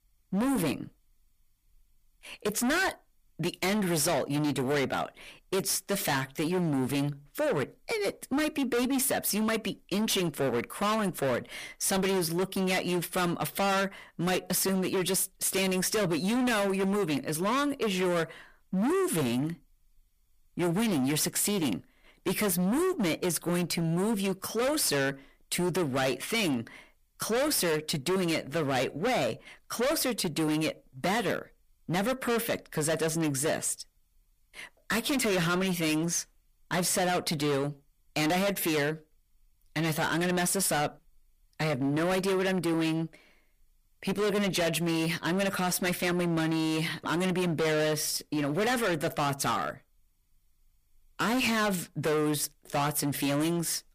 moving. It's not the end result you need to worry about, it's the fact that you're moving forward. And it might be baby steps, you might be inching forward, crawling forward. Somebody who's looking at you from afar might assume that you're just standing still, but you know you're moving. As long as you're moving, you're winning, you're succeeding. Because movement is going to move you closer to the right thing, closer to doing it the right way, closer to doing it better. Never perfect, because that doesn't exist. I can't tell you how many things I've set out to do, and I had fear, and I thought, I'm gonna mess this up. I have no idea what I'm doing. People are gonna judge me. I'm gonna cost my family money. I'm gonna be embarrassed, you know, whatever the thoughts are. I have those thoughts and feelings